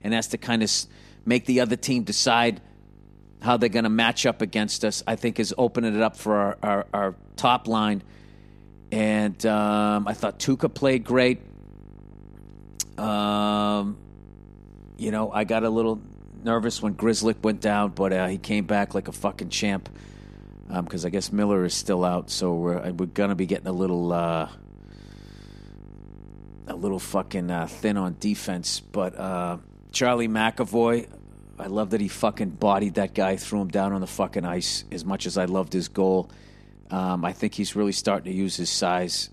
and has to kind of make the other team decide how they're going to match up against us. I think is opening it up for our, our, our top line, and um, I thought Tuka played great. Um, you know, I got a little nervous when Grizzly went down, but uh, he came back like a fucking champ. because um, I guess Miller is still out, so we're we're gonna be getting a little uh, a little fucking uh, thin on defense. But uh, Charlie McAvoy, I love that he fucking bodied that guy, threw him down on the fucking ice. As much as I loved his goal, um, I think he's really starting to use his size, uh,